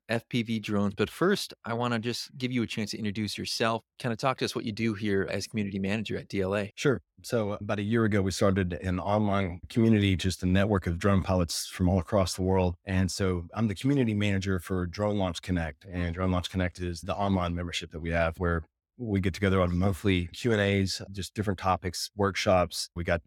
FPV drones. But first, I want to just give you a chance to introduce yourself. Kind of talk to us what you do here as Community Manager at DLA. Sure. So, about a year ago, we started an online community, just a network of drone pilots from all across the world. And so, I'm the Community Manager for Drone Launch Connect. And Drone Launch Connect is the online membership that we have where we get together on monthly Q and A's, just different topics, workshops. We got